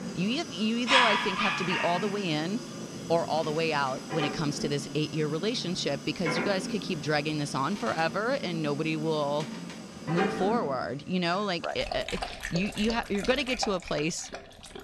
You have, you either I think have to be all the way in or all the way out when it comes to this eight year relationship, because you guys could keep dragging this on forever and nobody will move forward. You know, like right. uh, you you ha- you're going to get to a place